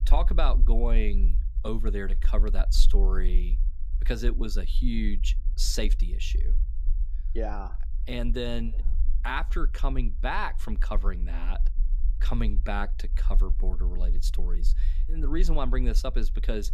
Talk about going over there to cover that story. Because it was a huge safety issue. Yeah. And then after coming back from covering that, coming back to cover border related stories. And the reason why I'm bringing this up is because